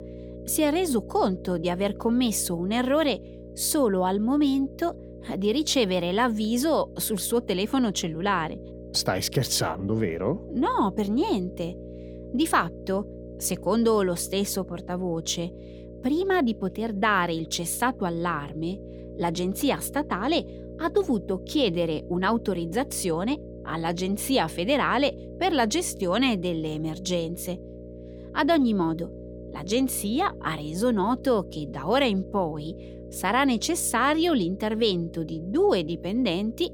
si è reso conto di aver commesso un errore solo al momento di ricevere l'avviso sul suo telefono cellulare. Stai scherzando, vero? No, per niente. Di fatto, secondo lo stesso portavoce, prima di poter dare il cessato allarme, l'Agenzia statale ha dovuto chiedere un'autorizzazione all'Agenzia federale per la gestione delle emergenze. Ad ogni modo, l'Agenzia ha reso noto che da ora in poi sarà necessario l'intervento di due dipendenti